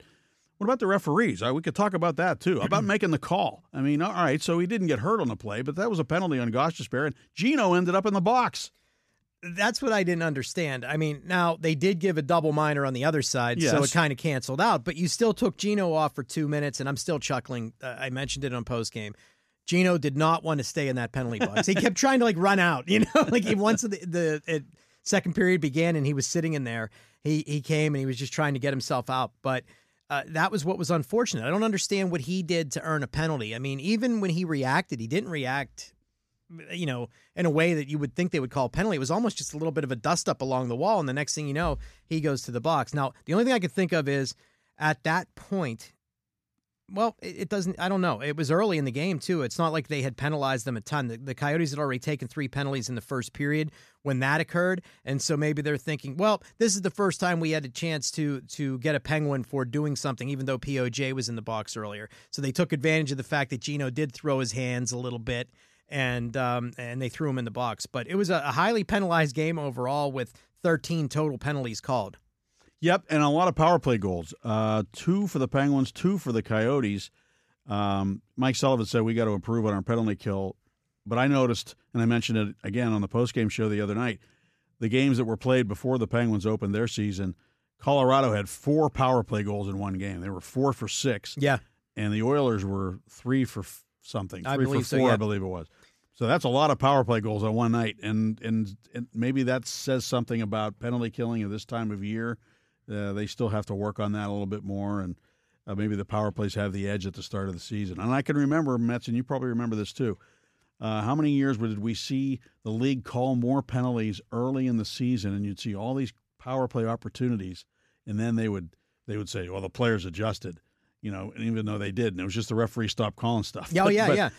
What about the referees? We could talk about that too. About making the call. I mean, all right. So he didn't get hurt on the play, but that was a penalty on spare, and Gino ended up in the box. That's what I didn't understand. I mean, now they did give a double minor on the other side, yes. so it kind of canceled out. But you still took Gino off for two minutes, and I'm still chuckling. Uh, I mentioned it on post game. Gino did not want to stay in that penalty box. he kept trying to like run out. You know, like he, once the, the, the it, second period began and he was sitting in there, he he came and he was just trying to get himself out, but. Uh, that was what was unfortunate. I don't understand what he did to earn a penalty. I mean, even when he reacted, he didn't react, you know, in a way that you would think they would call a penalty. It was almost just a little bit of a dust up along the wall, and the next thing you know, he goes to the box. Now, the only thing I can think of is at that point. Well, it doesn't. I don't know. It was early in the game, too. It's not like they had penalized them a ton. The, the Coyotes had already taken three penalties in the first period when that occurred. And so maybe they're thinking, well, this is the first time we had a chance to to get a penguin for doing something, even though P.O.J. was in the box earlier. So they took advantage of the fact that Gino did throw his hands a little bit and um, and they threw him in the box. But it was a highly penalized game overall with 13 total penalties called. Yep, and a lot of power play goals. Uh, two for the Penguins, two for the Coyotes. Um, Mike Sullivan said we got to improve on our penalty kill. But I noticed, and I mentioned it again on the postgame show the other night, the games that were played before the Penguins opened their season, Colorado had four power play goals in one game. They were four for six. Yeah. And the Oilers were three for f- something. I three believe for, for so, four, I yeah. believe it was. So that's a lot of power play goals on one night. And, and, and maybe that says something about penalty killing at this time of year. Uh, they still have to work on that a little bit more, and uh, maybe the power plays have the edge at the start of the season. And I can remember, Mets, and you probably remember this too. Uh, how many years did we see the league call more penalties early in the season, and you'd see all these power play opportunities, and then they would they would say, "Well, the players adjusted," you know, and even though they did, not it was just the referee stopped calling stuff. Oh but, yeah, but, yeah.